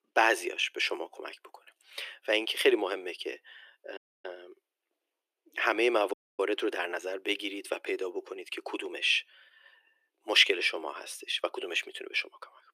بعضیاش به شما کمک بکنه و اینکه خیلی مهمه که همه موارد رو در نظر بگیرید و پیدا بکنید که کدومش مشکل شما هستش و کدومش میتونه به شما